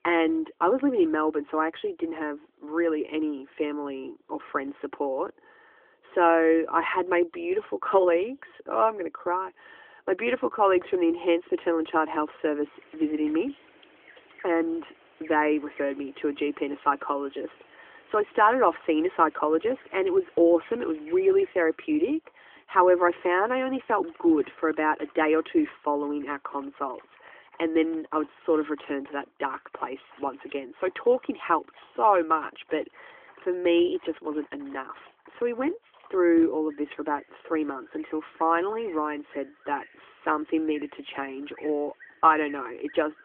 and i was living in melbourne so i actually didn't have really any family or friend support so i had my beautiful colleagues oh i'm going to cry my beautiful colleagues from the enhanced maternal and child health service visiting me and they referred me to a GP and a psychologist. So I started off seeing a psychologist and it was awesome. It was really therapeutic. However, I found I only felt good for about a day or two following our consults. And then I would sort of return to that dark place once again. So talking helped so much, but for me, it just wasn't enough. So we went through all of this for about three months until finally Ryan said that something needed to change, or I don't know, it just.